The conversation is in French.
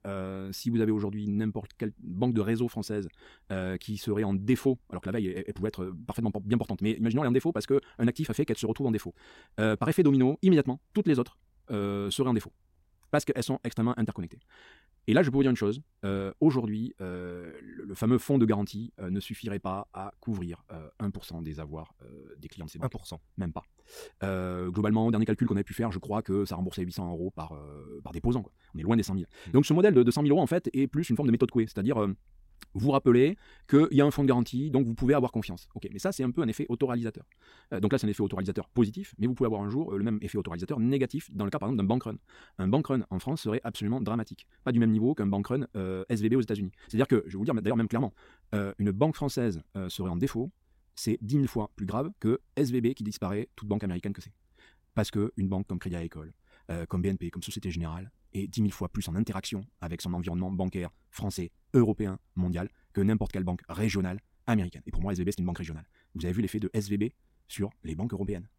si vous avez aujourd'hui n'importe quelle banque de réseau française euh, qui serait en défaut alors que la veille, elle pouvait être parfaitement bien portante. Mais imaginons, elle est en défaut parce qu'un actif a fait qu'elle se retrouve en défaut. Euh, par effet domino, immédiatement, toutes les autres euh, seraient en défaut, parce qu'elles sont extrêmement interconnectées. Et là, je peux vous dire une chose, euh, aujourd'hui, euh, le, le fameux fonds de garantie euh, ne suffirait pas à couvrir euh, 1% des avoirs euh, des clients de ces banques. 1%, même pas. Euh, globalement, dernier calcul qu'on avait pu faire, je crois que ça remboursait 800 euros par, euh, par déposant. On est loin des 100 000. Mmh. Donc ce modèle de, de 100 000 euros, en fait, est plus une forme de méthode couée C'est-à-dire, euh, vous rappelez qu'il y a un fonds de garantie, donc vous pouvez avoir confiance. Okay, mais ça, c'est un peu un effet autoralisateur. Euh, donc là, c'est un effet autoralisateur positif, mais vous pouvez avoir un jour euh, le même effet autoralisateur négatif dans le cas, par exemple, d'un bank run. Un bank run en France serait absolument dramatique. Pas du même niveau qu'un bank run euh, SVB aux États-Unis. C'est-à-dire que, je vais vous le dire d'ailleurs même clairement, euh, une banque française euh, serait en défaut, c'est 10 000 fois plus grave que SVB qui disparaît, toute banque américaine que c'est. Parce qu'une banque comme Crédit à euh, comme BNP, comme Société Générale, est 10 000 fois plus en interaction avec son environnement bancaire français. Européen mondial que n'importe quelle banque régionale américaine. Et pour moi, SVB, c'est une banque régionale. Vous avez vu l'effet de SVB sur les banques européennes.